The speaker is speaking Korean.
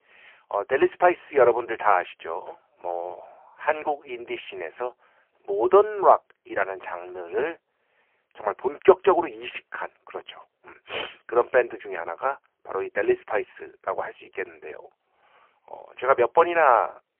아, 델리스파이스 어, 여러분들 다 아시죠 뭐한국인디신에서 모던 락이라는 장르를 정말 본격적으로 인식한 그렇죠 음, 그런 밴드 중에 하나가 바로 이델리스 파이스라고 할수 있겠는데요. 어, 제가 몇 번이나